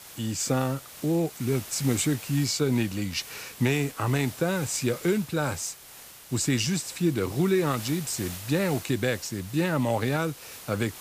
il sent, oh, le petit monsieur qui se néglige. Mais en même temps, s'il y a une place où c'est justifié de rouler en jeep, c'est bien au Québec, c'est bien à Montréal, avec